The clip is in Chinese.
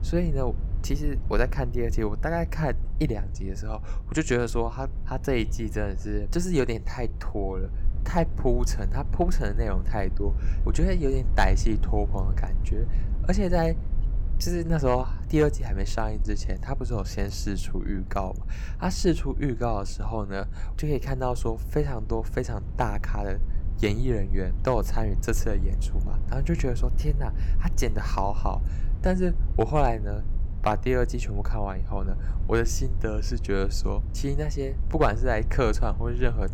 ，所以呢。其实我在看第二季，我大概看一两集的时候，我就觉得说他他这一季真的是就是有点太拖了，太铺陈，他铺陈的内容太多，我觉得有点歹戏拖棚的感觉。而且在就是那时候第二季还没上映之前，他不是有先试出预告嘛？他试出预告的时候呢，就可以看到说非常多非常大咖的演艺人员都有参与这次的演出嘛，然后就觉得说天呐，他剪的好好。但是我后来呢？把第二季全部看完以后呢，我的心得是觉得说，其实那些不管是来客串或是任何